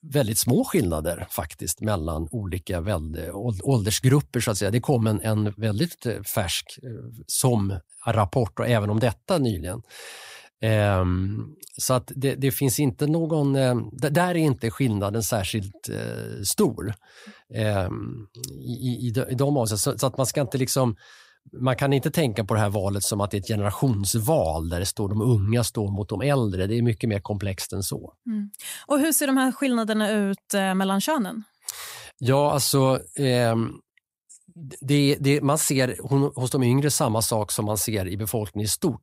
väldigt små skillnader faktiskt mellan olika välde, åldersgrupper. Så att säga. Det kom en, en väldigt färsk SOM-rapport, även om detta, nyligen. Så att det, det finns inte någon... Där är inte skillnaden särskilt stor i, i de avseenden Så att man ska inte... liksom man kan inte tänka på det här valet som att det är ett generationsval där det står de unga står mot de äldre. Det är mycket mer komplext än så. Mm. Och Hur ser de här skillnaderna ut eh, mellan könen? Ja, alltså... Eh, det, det, man ser hon, hos de yngre samma sak som man ser i befolkningen i